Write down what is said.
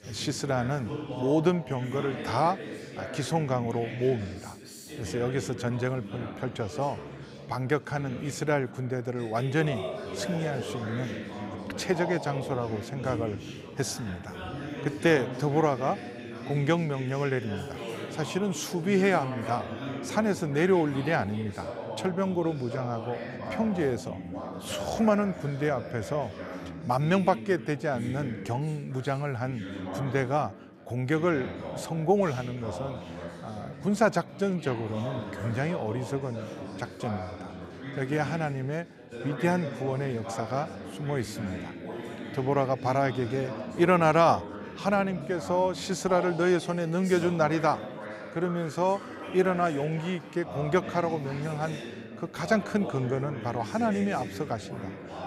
시스라는 모든 병거를 다 기성강으로 모읍니다. 그래서 여기서 전쟁을 펼쳐서 반격하는 이스라엘 군대들을 완전히 승리할 수 있는 최적의 장소라고 생각을 했습니다. 그때 더보라가 공격명령을 내립니다. 사실은 수비해야 합니다. 산에서 내려올 일이 아닙니다. 철병고로 무장하고 평지에서 수많은 군대 앞에서 만명 밖에 되지 않는 경 무장을 한 군대가 공격을 성공을 하는 것은 군사 작전적으로는 굉장히 어리석은 작전입니다. 여기에 하나님의 위대한 구원의 역사가 숨어 있습니다. 드보라가 바라에게 일어나라 하나님께서 시스라를 너의 손에 넘겨준 날이다. 그러면서 일어나 용기 있게 공격하라고 명령한 그 가장 큰 근거는 바로 하나님이 앞서 가신다.